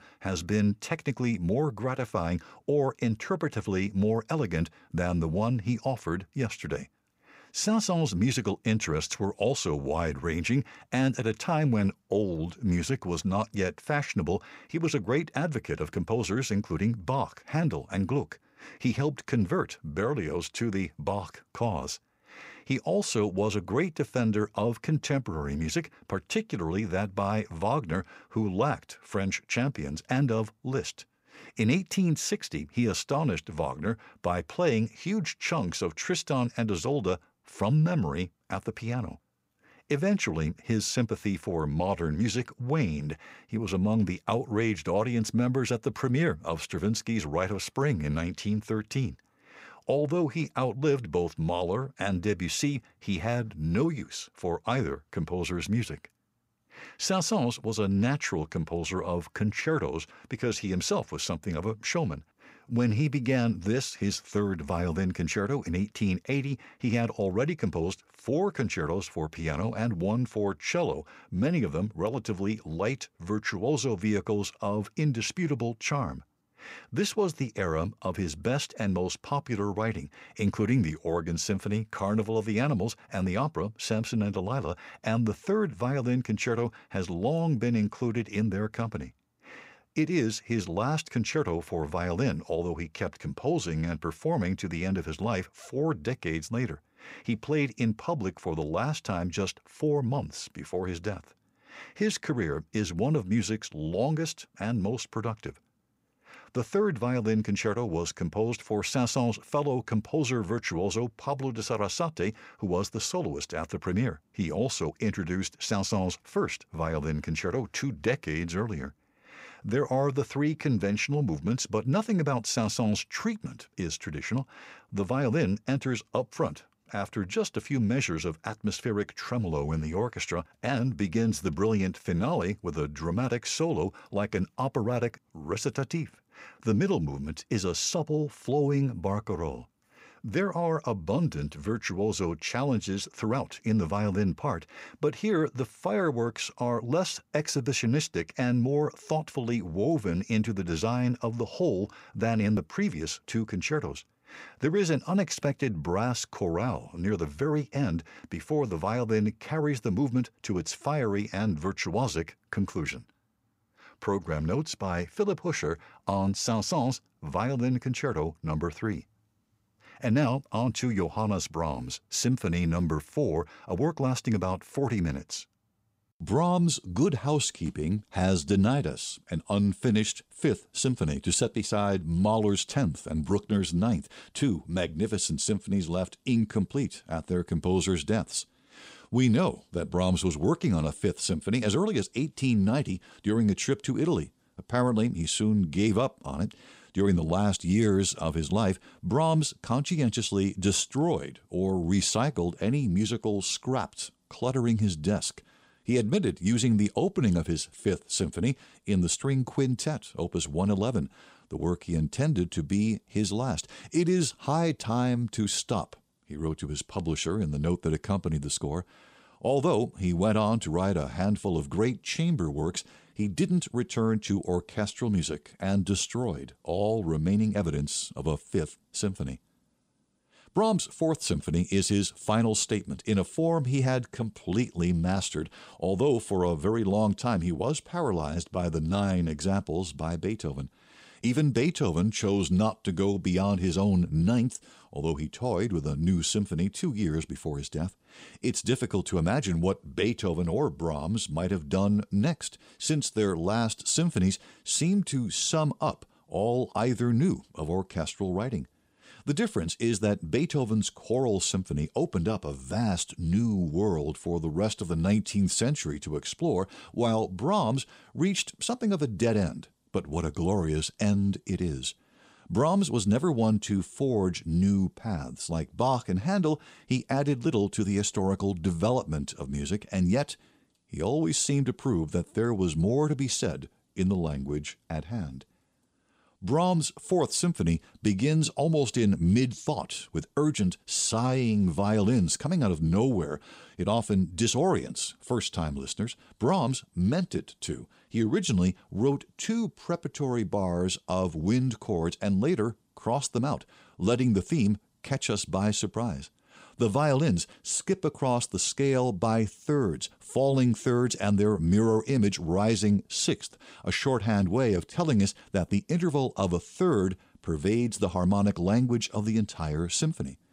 has been technically more gratifying or interpretatively more elegant than the one he offered yesterday. Sanson's musical interests were also wide ranging, and at a time when old music was not yet fashionable, he was a great advocate of composers including Bach, Handel, and Gluck. He helped convert Berlioz to the Bach cause. He also was a great defender of contemporary music, particularly that by Wagner, who lacked French champions, and of Liszt. In 1860 he astonished Wagner by playing huge chunks of Tristan and Isolde from memory at the piano. Eventually his sympathy for modern music waned. He was among the outraged audience members at the premiere of Stravinsky's Rite of Spring in 1913. Although he outlived both Mahler and Debussy, he had no use for either composer's music. Sanson's was a natural composer of concertos because he himself was something of a showman when he began this his third violin concerto in eighteen eighty he had already composed four concertos for piano and one for cello many of them relatively light virtuoso vehicles of indisputable charm. This was the era of his best and most popular writing, including the Organ Symphony, Carnival of the Animals, and the opera Samson and Delilah, and the third violin concerto has long been included in their company. It is his last concerto for violin, although he kept composing and performing to the end of his life four decades later. He played in public for the last time just four months before his death. His career is one of music's longest and most productive. The third violin concerto was composed for Sanson's fellow composer virtuoso Pablo de Sarasate, who was the soloist at the premiere. He also introduced Sanson's first violin concerto two decades earlier. There are the three conventional movements, but nothing about Sanson's treatment is traditional. The violin enters up front. After just a few measures of atmospheric tremolo in the orchestra, and begins the brilliant finale with a dramatic solo like an operatic recitative. The middle movement is a supple, flowing barcarolle. There are abundant virtuoso challenges throughout in the violin part, but here the fireworks are less exhibitionistic and more thoughtfully woven into the design of the whole than in the previous two concertos. There is an unexpected brass chorale near the very end before the violin carries the movement to its fiery and virtuosic conclusion. Program notes by Philip Huscher on saint Violin Concerto No. 3, and now on to Johannes Brahms Symphony No. 4, a work lasting about 40 minutes. Brahms' good housekeeping has denied us an unfinished Fifth Symphony to set beside Mahler's Tenth and Bruckner's Ninth, two magnificent symphonies left incomplete at their composers' deaths. We know that Brahms was working on a Fifth Symphony as early as 1890 during a trip to Italy. Apparently, he soon gave up on it. During the last years of his life, Brahms conscientiously destroyed or recycled any musical scraps cluttering his desk. He admitted using the opening of his 5th Symphony in the String Quintet, Opus 111, the work he intended to be his last. It is high time to stop, he wrote to his publisher in the note that accompanied the score. Although he went on to write a handful of great chamber works, he didn't return to orchestral music and destroyed all remaining evidence of a 5th Symphony brahms fourth symphony is his final statement in a form he had completely mastered although for a very long time he was paralyzed by the nine examples by beethoven even beethoven chose not to go beyond his own ninth although he toyed with a new symphony two years before his death. it's difficult to imagine what beethoven or brahms might have done next since their last symphonies seem to sum up all either knew of orchestral writing. The difference is that Beethoven's Choral Symphony opened up a vast new world for the rest of the 19th century to explore, while Brahms reached something of a dead end. But what a glorious end it is! Brahms was never one to forge new paths. Like Bach and Handel, he added little to the historical development of music, and yet he always seemed to prove that there was more to be said in the language at hand. Brahms' Fourth Symphony begins almost in mid thought, with urgent, sighing violins coming out of nowhere. It often disorients first time listeners. Brahms meant it to. He originally wrote two preparatory bars of wind chords and later crossed them out, letting the theme catch us by surprise. The violins skip across the scale by thirds, falling thirds and their mirror image rising sixth, a shorthand way of telling us that the interval of a third pervades the harmonic language of the entire symphony.